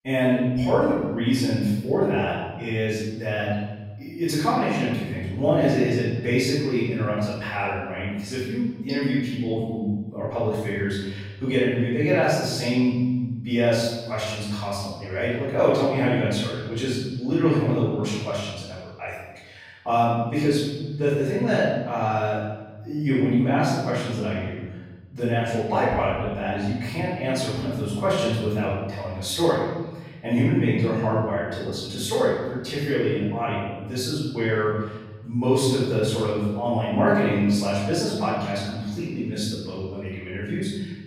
And part of the reason for that is that it's a combination of two things. One is, is it basically interrupts a pattern, right? Because if you interview people who are public figures who get interviewed, they get asked the same BS questions constantly, right? Like, oh, tell me how you got started, which is literally one of the worst questions ever, I think. Um, because the, the thing that, uh, you know, when you ask the questions that I do, the natural byproduct of that is you can't answer one of those questions without telling a story. And human beings are hardwired to listen to story, particularly in audio. And this is where most of the sort of online marketing slash business podcast completely miss the boat when they do interviews,